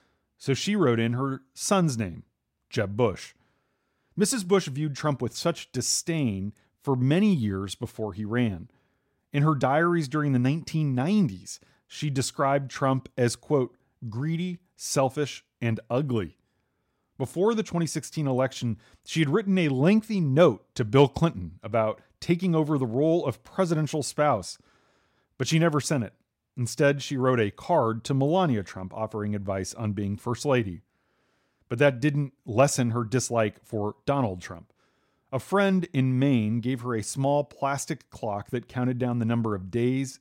So she wrote in her son's name, Jeb Bush. Mrs. Bush viewed Trump with such disdain for many years before he ran. In her diaries during the 1990s, she described Trump as, quote, greedy, selfish, and ugly. Before the 2016 election, she had written a lengthy note to Bill Clinton about taking over the role of presidential spouse, but she never sent it. Instead, she wrote a card to Melania Trump offering advice on being first lady. But that didn't lessen her dislike for Donald Trump. A friend in Maine gave her a small plastic clock that counted down the number of days,